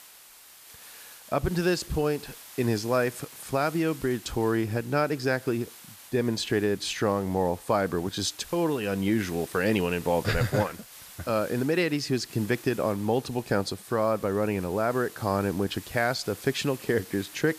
Up until this point in his life, Flavio Briatore had not exactly demonstrated strong moral fiber, which is totally unusual for anyone involved in F1. Uh, in the mid eighties he was convicted on multiple counts of fraud by running an elaborate con in which a cast of fictional characters